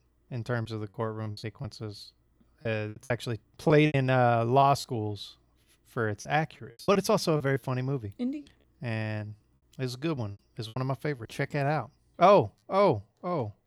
In terms of the courtroom sequences, uh, it's actually played in uh, law schools f- for its accuracy. But it's also a very funny movie. Indeed. And it's a good one. It's one of my favorites. Check it out. Oh, oh, oh!